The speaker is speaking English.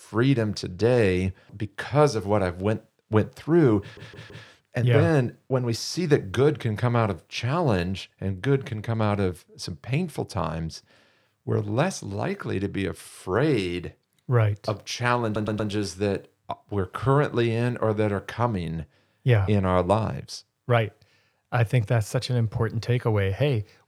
freedom today because of what I've went went through and yeah. then when we see that good can come out of challenge and good can come out of some painful times we're less likely to be afraid right. of challenges that we're currently in or that are coming yeah. in our lives right i think that's such an important takeaway hey